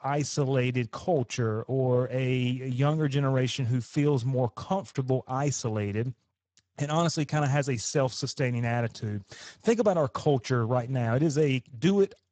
isolated culture or a, a younger generation who feels more comfortable isolated and honestly kind of has a self-sustaining attitude. Think about our culture right now. It is a